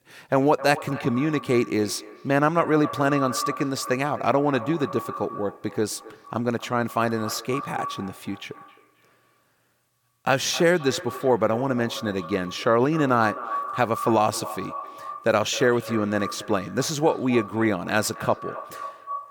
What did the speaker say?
And what that can communicate is, man, I'm not really planning on sticking this thing out. I don't want to do the difficult work because I'm going to try and find an escape hatch in the future. I've shared this before, but I want to mention it again. Charlene and I, have a philosophy that I'll share with you and then explain. This is what we agree on as a couple.